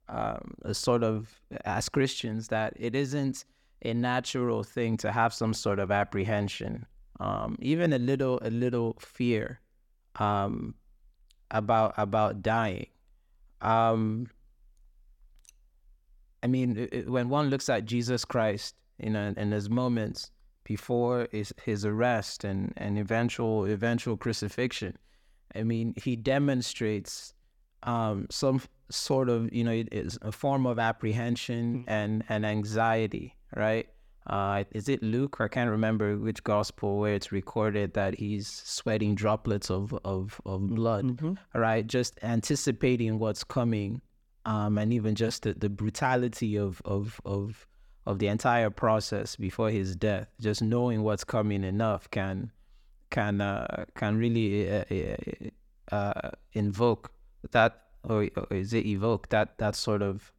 a sort of, as Christians, that it isn't a natural thing to have some sort of apprehension, um, even a little a little fear. Um, about, about dying. Um, I mean, it, when one looks at Jesus Christ, you know, in his moments before his, his arrest and, and eventual, eventual crucifixion, I mean, he demonstrates, um, some sort of, you know, it is a form of apprehension mm-hmm. and, and anxiety, right? Uh, is it Luke, or I can't remember which gospel where it's recorded that he's sweating droplets of, of, of blood, mm-hmm. right, just anticipating what's coming, um, and even just the, the, brutality of, of, of, of the entire process before his death, just knowing what's coming enough can, can, uh, can really, uh, uh invoke that, or is it evoke that, that sort of,